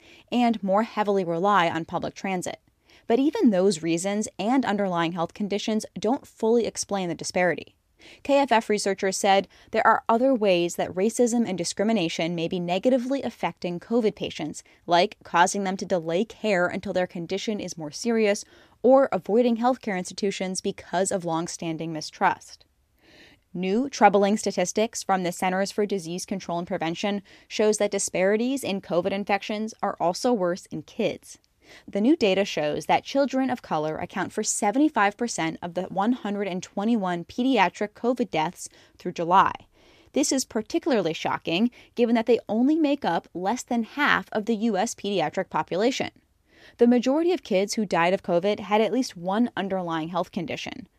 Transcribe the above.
and more heavily rely on public transit. But even those reasons and underlying health conditions don't fully explain the disparity. KFF researchers said there are other ways that racism and discrimination may be negatively affecting COVID patients, like causing them to delay care until their condition is more serious or avoiding healthcare institutions because of long-standing mistrust. New troubling statistics from the Centers for Disease Control and Prevention shows that disparities in COVID infections are also worse in kids. The new data shows that children of color account for 75% of the 121 pediatric COVID deaths through July. This is particularly shocking given that they only make up less than half of the US pediatric population. The majority of kids who died of COVID had at least one underlying health condition.